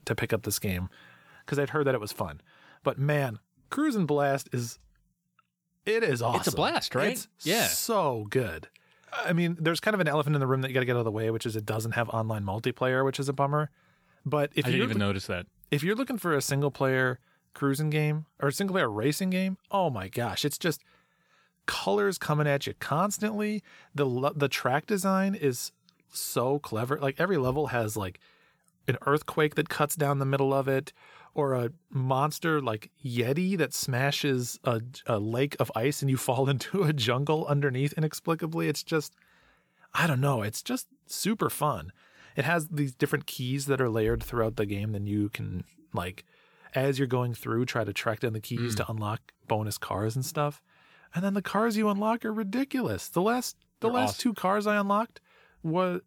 to pick up this game because i'd heard that it was fun but man cruising blast is it is awesome it's a blast right it's yeah. so good i mean there's kind of an elephant in the room that you got to get out of the way which is it doesn't have online multiplayer which is a bummer but if you didn't even notice that if you're looking for a single player cruising game or a single player racing game oh my gosh it's just colors coming at you constantly the the track design is so clever like every level has like an earthquake that cuts down the middle of it or a monster like yeti that smashes a, a lake of ice and you fall into a jungle underneath inexplicably it's just I don't know it's just super fun. it has these different keys that are layered throughout the game then you can like as you're going through try to track down the keys mm-hmm. to unlock bonus cars and stuff. And then the cars you unlock are ridiculous. The last, the They're last awesome. two cars I unlocked was,